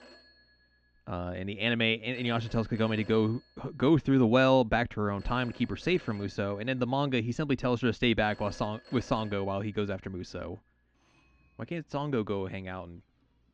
in the anime, in- Inuyasha tells Kagome to go, go through the well back to her own time to keep her safe from Muso, and in the manga, he simply tells her to stay back while song- with Sango while he goes after Muso why can't songo go hang out and